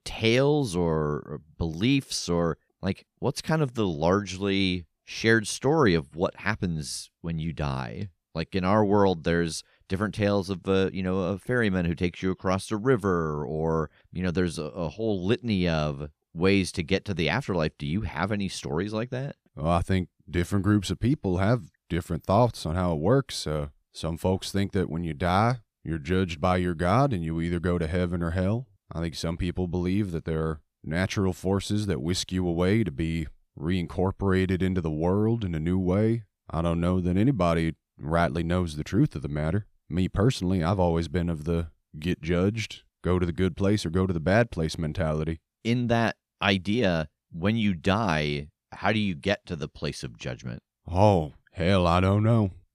tales or beliefs or like what's kind of the largely shared story of what happens when you die? Like in our world there's Different tales of uh, you know a ferryman who takes you across the river, or you know there's a, a whole litany of ways to get to the afterlife. Do you have any stories like that? Well, I think different groups of people have different thoughts on how it works. Uh, some folks think that when you die, you're judged by your god, and you either go to heaven or hell. I think some people believe that there are natural forces that whisk you away to be reincorporated into the world in a new way. I don't know that anybody rightly knows the truth of the matter. Me personally, I've always been of the get judged, go to the good place or go to the bad place mentality. In that idea, when you die, how do you get to the place of judgment? Oh hell, I don't know.